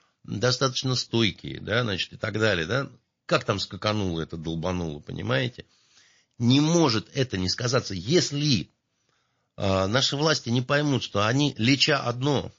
достаточно стойкие, да, значит, и так далее, да, как там скакануло это, долбануло, понимаете, не может это не сказаться, если а, наши власти не поймут, что они, леча одно,